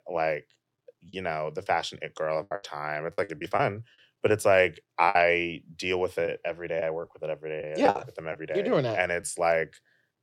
like you know the fashion it girl of our time it's like it'd be fun but it's like i deal with it every day i work with it every day I yeah with them every day you're doing and it's like